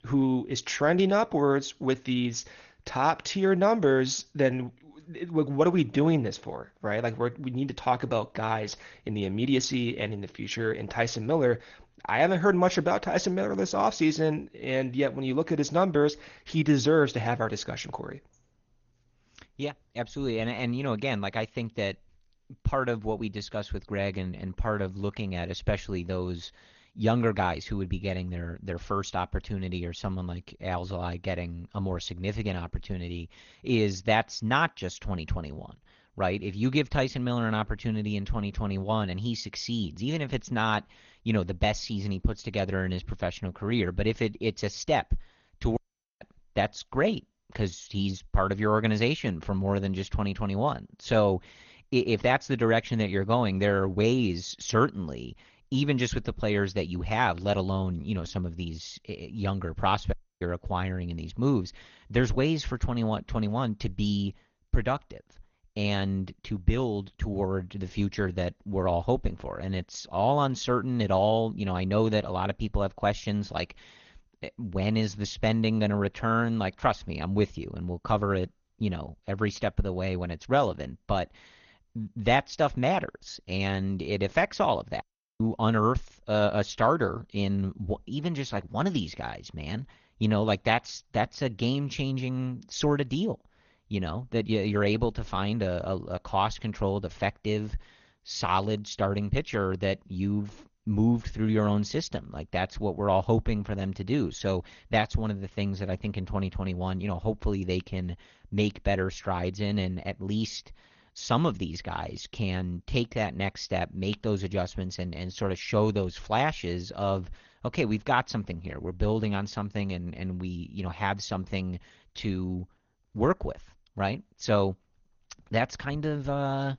who is trending upwards with these top-tier numbers, then what are we doing this for, right? Like we're, we need to talk about guys in the immediacy and in the future, and Tyson Miller. I haven't heard much about Tyson Miller this offseason, and yet when you look at his numbers, he deserves to have our discussion, Corey. Yeah, absolutely. And, and you know, again, like I think that part of what we discussed with Greg and, and part of looking at, especially those younger guys who would be getting their, their first opportunity or someone like Alzali getting a more significant opportunity is that's not just 2021 right, if you give tyson miller an opportunity in 2021 and he succeeds, even if it's not, you know, the best season he puts together in his professional career, but if it, it's a step towards that, that's great, because he's part of your organization for more than just 2021. so if that's the direction that you're going, there are ways, certainly, even just with the players that you have, let alone, you know, some of these younger prospects you're acquiring in these moves, there's ways for 2021 to be productive and to build toward the future that we're all hoping for and it's all uncertain it all you know i know that a lot of people have questions like when is the spending going to return like trust me i'm with you and we'll cover it you know every step of the way when it's relevant but that stuff matters and it affects all of that you unearth a, a starter in w- even just like one of these guys man you know like that's that's a game-changing sort of deal you know, that you're able to find a, a cost controlled, effective, solid starting pitcher that you've moved through your own system. Like, that's what we're all hoping for them to do. So, that's one of the things that I think in 2021, you know, hopefully they can make better strides in, and at least some of these guys can take that next step, make those adjustments, and, and sort of show those flashes of, okay, we've got something here. We're building on something, and, and we, you know, have something to work with. Right, so that's kind of uh,